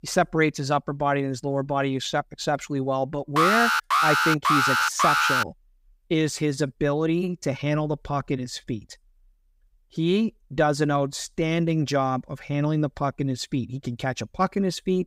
separates his upper body and his lower body except, exceptionally well but where i think he's exceptional is his ability to handle the puck in his feet he does an outstanding job of handling the puck in his feet he can catch a puck in his